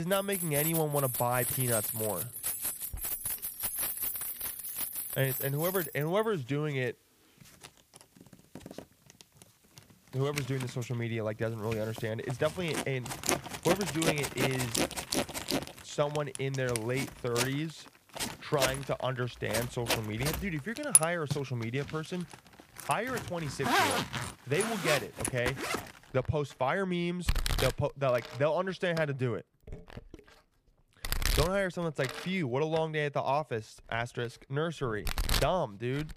is not making anyone want to buy peanuts more. And it's and whoever and whoever is doing it. Whoever's doing the social media like doesn't really understand. It. It's definitely in whoever's doing it is someone in their late thirties trying to understand social media. Dude, if you're gonna hire a social media person, hire a 26 year old. They will get it. Okay. They'll post fire memes. They'll po- like they'll understand how to do it. Don't hire someone that's like, phew, what a long day at the office, asterisk, nursery. Dumb, dude.